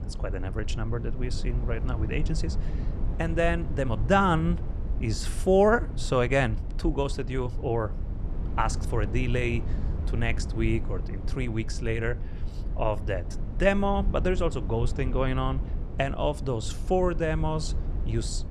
that's quite an average number that we've seen right now with agencies and then demo done is four. So again, two ghosted you or asked for a delay to next week or in three weeks later of that demo. But there is also ghosting going on. And of those four demos, you